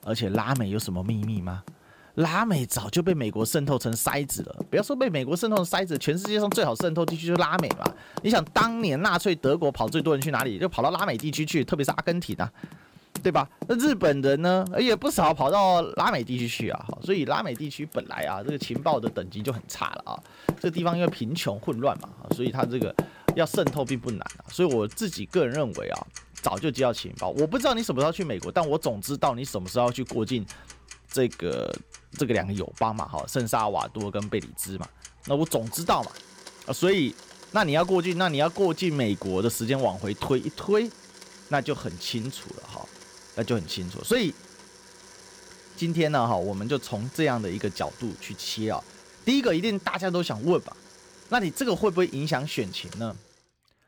而且，拉美有什么秘密吗？拉美早就被美国渗透成筛子了，不要说被美国渗透成筛子，全世界上最好渗透地区就是拉美嘛？你想，当年纳粹德国跑最多人去哪里？就跑到拉美地区去，特别是阿根廷呐、啊，对吧？那日本人呢？也不少跑到拉美地区去啊。所以拉美地区本来啊，这个情报的等级就很差了啊。这个地方因为贫穷混乱嘛，所以它这个要渗透并不难啊。所以我自己个人认为啊，早就接到情报，我不知道你什么时候去美国，但我总知道你什么时候去过境这个。这个两个友邦嘛，哈，圣萨瓦多跟贝里兹嘛，那我总知道嘛，啊，所以那你要过境，那你要过境美国的时间往回推一推，那就很清楚了哈，那就很清楚了。所以今天呢，哈，我们就从这样的一个角度去切啊。第一个，一定大家都想问吧？那你这个会不会影响选情呢